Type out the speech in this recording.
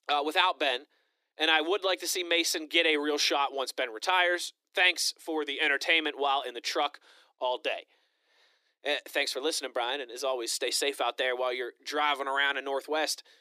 uh, without Ben, and I would like to see Mason get a real shot once Ben retires. Thanks for the entertainment while in the truck all day. Uh, thanks for listening, Brian, and as always, stay safe out there while you're driving around in Northwest.